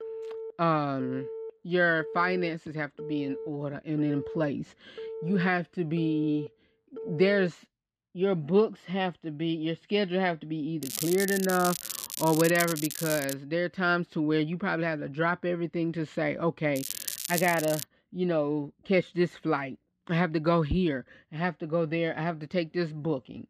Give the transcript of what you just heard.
um Your finances have to be in order and in place. You have to be there's your books have to be your schedule have to be either cleared enough or whatever because there are times to where you probably have to drop everything to say, Okay, I gotta, you know, catch this flight. I have to go here, I have to go there, I have to take this booking,